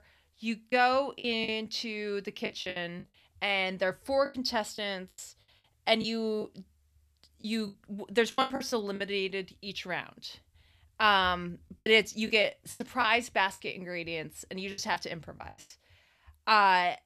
you go into the kitchen and there are four contestants, and you you there's one person eliminated each round. Um, but it's, you get surprise basket ingredients and you just have to improvise.